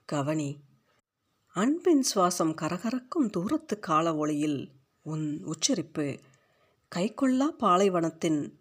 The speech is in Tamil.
கவனி அன்பின் சுவாசம் கரகரக்கும் தூரத்து கால ஒளியில் உன் உச்சரிப்பு கைக்கொள்ளா